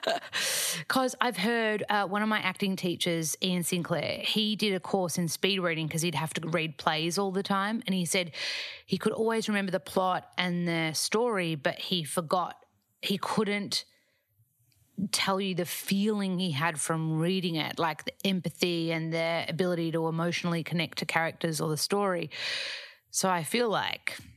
Because I've heard uh, one of my acting teachers, Ian Sinclair, he did a course in speed reading because he'd have to read plays all the time. And he said he could always remember the plot and the story, but he forgot, he couldn't tell you the feeling he had from reading it, like the empathy and the ability to emotionally connect to characters or the story. So I feel like.